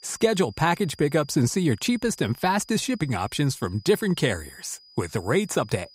Schedule package pickups and see your cheapest and fastest shipping options from different carriers. With rates up to